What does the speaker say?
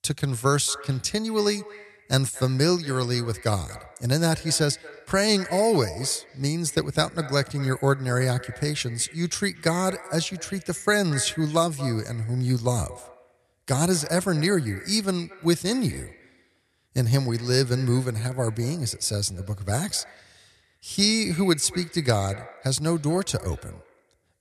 to Converse Continually and Familiarly with God. And in that he says, Praying always means that without neglecting your ordinary occupations, you treat God as you treat the friends who love you and whom you love. God is ever near you, even within you. In him we live and move and have our being, as it says in the book of Acts. He who would speak to God has no door to open.